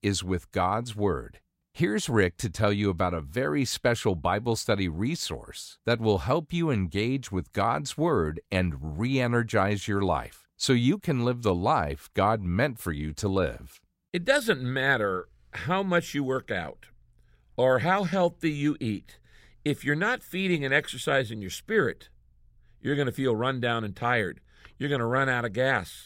is with God's Word. Here's Rick to tell you about a very special Bible study resource that will help you engage with God's Word and re energize your life so you can live the life God meant for you to live. It doesn't matter how much you work out or how healthy you eat. If you're not feeding and exercising your spirit, you're going to feel run down and tired. You're going to run out of gas.